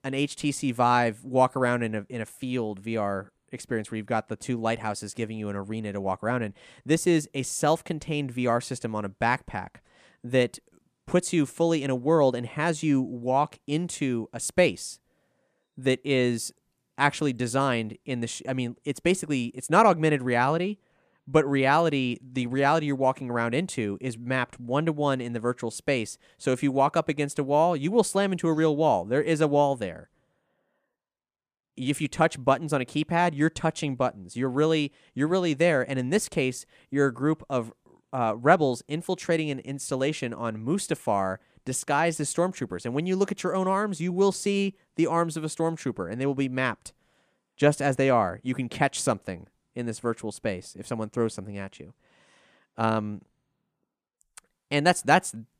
an htc vive walk around in a, in a field vr experience where you've got the two lighthouses giving you an arena to walk around in this is a self-contained vr system on a backpack that puts you fully in a world and has you walk into a space that is Actually designed in the—I sh- mean, it's basically—it's not augmented reality, but reality—the reality you're walking around into—is mapped one-to-one in the virtual space. So if you walk up against a wall, you will slam into a real wall. There is a wall there. If you touch buttons on a keypad, you're touching buttons. You're really—you're really there. And in this case, you're a group of uh, rebels infiltrating an installation on Mustafar. Disguised as stormtroopers, and when you look at your own arms, you will see the arms of a stormtrooper, and they will be mapped, just as they are. You can catch something in this virtual space if someone throws something at you. Um, and that's that's